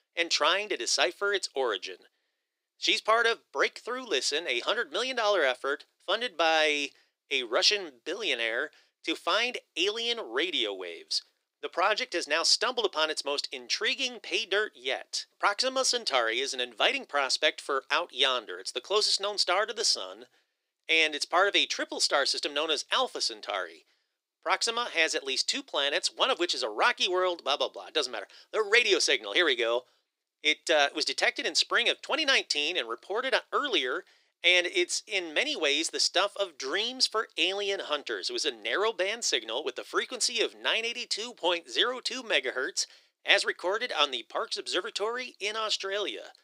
and trying to decipher its origin. She's part of Breakthrough Listen, a $100 million effort funded by a Russian billionaire to find alien radio waves the project has now stumbled upon its most intriguing pay dirt yet proxima centauri is an inviting prospect for out yonder it's the closest known star to the sun and it's part of a triple star system known as alpha centauri proxima has at least two planets one of which is a rocky world blah blah blah it doesn't matter the radio signal here we go it uh, was detected in spring of 2019 and reported earlier and it's in many ways the stuff of dreams for alien hunters it was a narrow band signal with a frequency of 982.02 megahertz as recorded on the park's observatory in australia